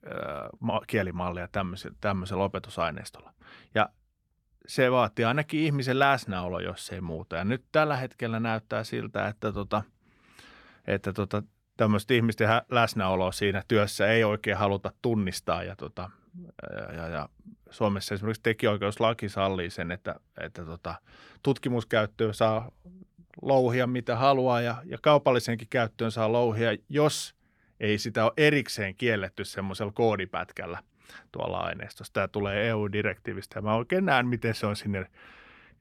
kielimallia tämmöisellä, tämmöisellä opetusaineistolla. Ja se vaatii ainakin ihmisen läsnäoloa, jos ei muuta. Ja nyt tällä hetkellä näyttää siltä, että, tota, että tota, tämmöistä ihmisten läsnäoloa siinä työssä ei oikein haluta tunnistaa. Ja, tota, ja, ja, ja Suomessa esimerkiksi tekijäoikeuslaki sallii sen, että, että tota, tutkimuskäyttöä saa louhia mitä haluaa ja, ja kaupallisenkin käyttöön saa louhia, jos ei sitä ole erikseen kielletty semmoisella koodipätkällä tuolla aineistossa. Tämä tulee EU-direktiivistä ja mä oikein näen, miten se on sinne